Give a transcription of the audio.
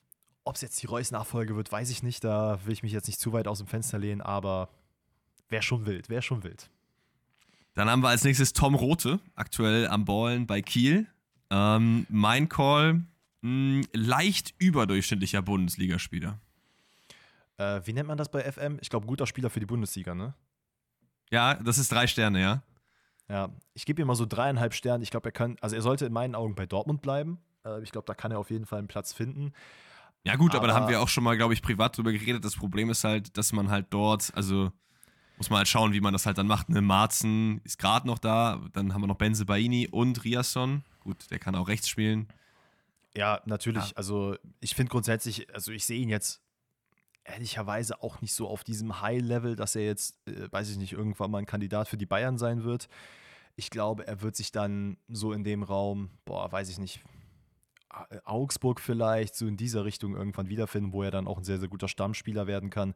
Ob es jetzt die Reus Nachfolge wird, weiß ich nicht. Da will ich mich jetzt nicht zu weit aus dem Fenster lehnen, aber wer schon wild, wer schon wild. Dann haben wir als nächstes Tom Rothe, aktuell am Ballen bei Kiel. Ähm, mein Call, mh, leicht überdurchschnittlicher Bundesligaspieler. Wie nennt man das bei FM? Ich glaube, guter Spieler für die Bundesliga, ne? Ja, das ist drei Sterne, ja. Ja, ich gebe ihm mal so dreieinhalb Sterne. Ich glaube, er kann, also er sollte in meinen Augen bei Dortmund bleiben. Ich glaube, da kann er auf jeden Fall einen Platz finden. Ja, gut, aber, aber da haben wir auch schon mal, glaube ich, privat drüber geredet. Das Problem ist halt, dass man halt dort, also muss man halt schauen, wie man das halt dann macht. Ne, Marzen ist gerade noch da. Dann haben wir noch Benze Baini und Riasson. Gut, der kann auch rechts spielen. Ja, natürlich. Ja. Also, ich finde grundsätzlich, also ich sehe ihn jetzt. Ehrlicherweise auch nicht so auf diesem High-Level, dass er jetzt, weiß ich nicht, irgendwann mal ein Kandidat für die Bayern sein wird. Ich glaube, er wird sich dann so in dem Raum, boah, weiß ich nicht, Augsburg vielleicht, so in dieser Richtung irgendwann wiederfinden, wo er dann auch ein sehr, sehr guter Stammspieler werden kann.